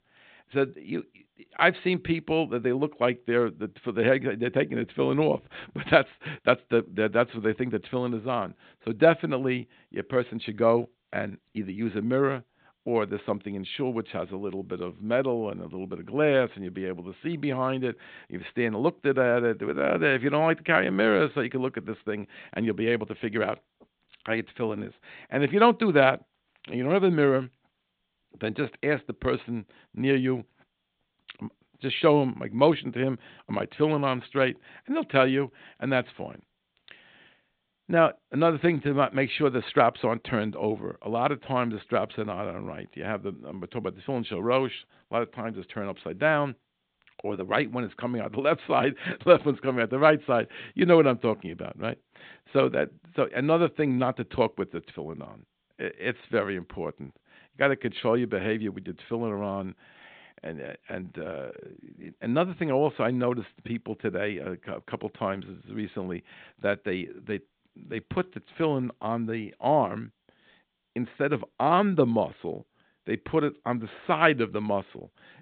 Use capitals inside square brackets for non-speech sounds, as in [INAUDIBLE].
So you, I've seen people that they look like they're for the they're taking the tefillin off, but that's that's the that's what they think the tefillin is on. So definitely, your person should go and either use a mirror. Or there's something in shore which has a little bit of metal and a little bit of glass, and you'll be able to see behind it. You stand and look at it. Do it if you don't like to carry a mirror, so you can look at this thing, and you'll be able to figure out how you're filling this. And if you don't do that, and you don't have a the mirror, then just ask the person near you. Just show them, like motion to him, am I filling on straight? And they'll tell you, and that's fine. Now, another thing to make sure the straps aren't turned over. A lot of times the straps are not on right. You have the, I'm talking about the filling show, Roche. A lot of times it's turned upside down, or the right one is coming out the left side, [LAUGHS] the left one's coming out the right side. You know what I'm talking about, right? So that so another thing not to talk with the filling on. It's very important. You've got to control your behavior with the filling on. And, and uh, another thing also I noticed people today, a couple times recently, that they they they put the filling on the arm instead of on the muscle they put it on the side of the muscle